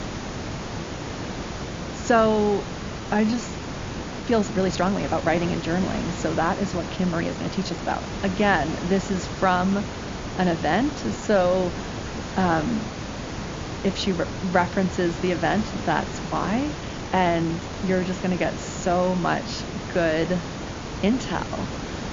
I just, feels really strongly about writing and journaling. So that is what Kim Marie is going to teach us about. Again, this is from an event. So um, if she re- references the event, that's why. And you're just gonna get so much good intel